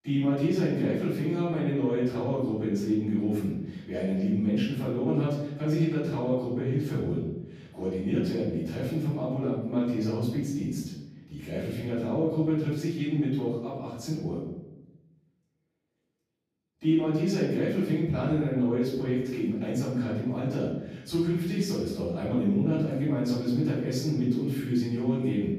Die Malteser in Greifelfing haben eine neue Trauergruppe ins Leben gerufen. Wer einen lieben Menschen verloren hat, kann sich in der Trauergruppe Hilfe holen. Koordiniert werden die Treffen vom Ambulanten-Malteser-Hospizdienst. Die Greifelfinger-Trauergruppe trifft sich jeden Mittwoch ab 18 Uhr. Die Malteser in Gräfelfing planen ein neues Projekt gegen Einsamkeit im Alter. Zukünftig soll es dort einmal im Monat ein gemeinsames Mittagessen mit und für Senioren geben.